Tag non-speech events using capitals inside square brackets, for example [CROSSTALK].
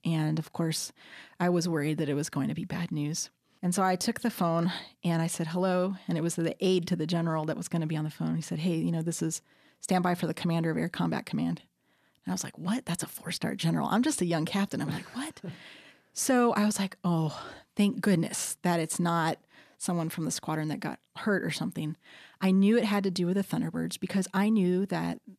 and of course, I was worried that it was going to be bad news. And so I took the phone and I said hello. And it was the aide to the general that was going to be on the phone. He said, "Hey, you know, this is standby for the commander of Air Combat Command." And I was like, what? That's a four star general. I'm just a young captain. I'm like, what? [LAUGHS] so I was like, oh, thank goodness that it's not someone from the squadron that got hurt or something. I knew it had to do with the Thunderbirds because I knew that